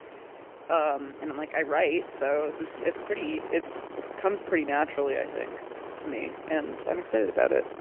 um and i'm like i write so it's mm-hmm. it's pretty it's comes pretty naturally i think to me and i'm excited about it